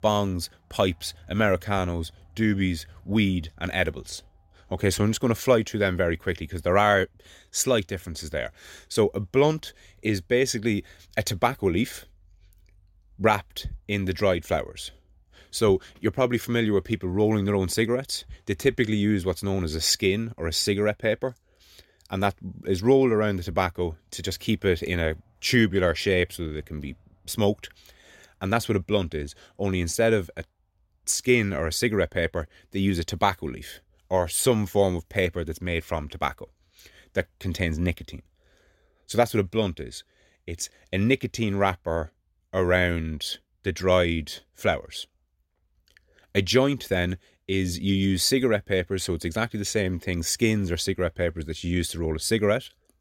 bongs, pipes, americanos, doobies, weed, and edibles. Okay, so I'm just going to fly through them very quickly because there are slight differences there. So, a blunt is basically a tobacco leaf wrapped in the dried flowers. So, you're probably familiar with people rolling their own cigarettes. They typically use what's known as a skin or a cigarette paper, and that is rolled around the tobacco to just keep it in a tubular shape so that it can be smoked. And that's what a blunt is, only instead of a skin or a cigarette paper, they use a tobacco leaf. Or some form of paper that's made from tobacco that contains nicotine. So that's what a blunt is. It's a nicotine wrapper around the dried flowers. A joint then is you use cigarette papers, so it's exactly the same thing, skins or cigarette papers that you use to roll a cigarette.